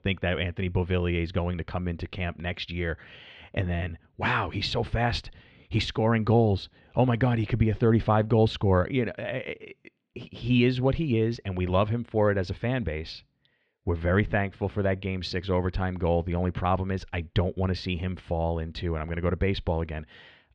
think that Anthony Beauvillier is going to come into camp next year. And then, wow, he's so fast. He's scoring goals. Oh my god, he could be a 35 goal scorer. You know, he is what he is and we love him for it as a fan base. We're very thankful for that game 6 overtime goal. The only problem is I don't want to see him fall into and I'm going to go to baseball again.